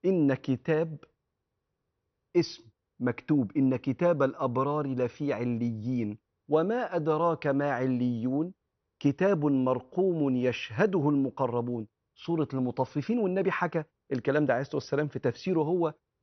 إن كتاب اسم مكتوب إن كتاب الأبرار لفي عليين وما أدراك ما عليون كتاب مرقوم يشهده المقربون سورة المطففين والنبي حكى الكلام ده عليه الصلاة والسلام في تفسيره هو